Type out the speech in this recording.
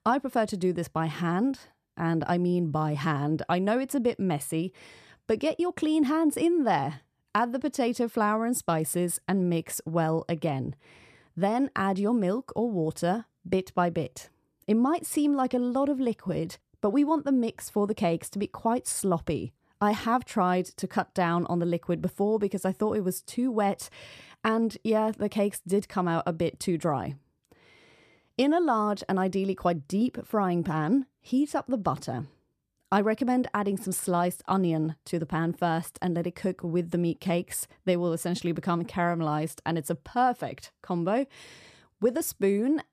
I prefer to do this by hand, and I mean by hand. I know it's a bit messy, but get your clean hands in there. Add the potato, flour, and spices and mix well again. Then add your milk or water bit by bit. It might seem like a lot of liquid, but we want the mix for the cakes to be quite sloppy. I have tried to cut down on the liquid before because I thought it was too wet, and yeah, the cakes did come out a bit too dry. In a large and ideally quite deep frying pan, heat up the butter. I recommend adding some sliced onion to the pan first and let it cook with the meat cakes. They will essentially become caramelized and it's a perfect combo. With a spoon